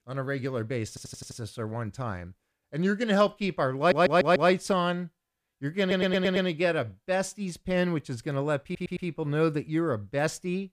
on a regular basis or one time. And you're going to help keep our lights on. You're going to get a besties pin, which is going to let people know that you're a bestie,